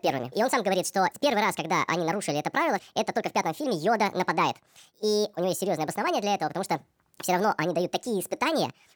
первыми. И он сам говорит, что первый раз, когда они нарушили это правило, это только в пятом фильме Йода нападает. И у него есть серьезное обоснование для этого, потому что все равно они дают такие испытания